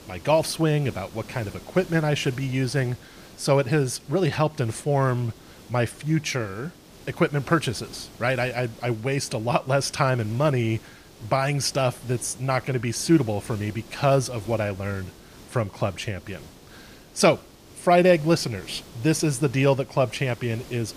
my golf swing, about what kind of equipment I should be using. So it has really helped inform my future equipment purchases, right? I, I, I waste a lot less time and money buying stuff that's not going to be suitable for me because of what I learned from Club Champion. So, Fried Egg listeners, this is the deal that Club Champion is